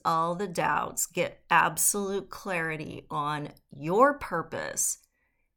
all the doubts, get absolute clarity on your purpose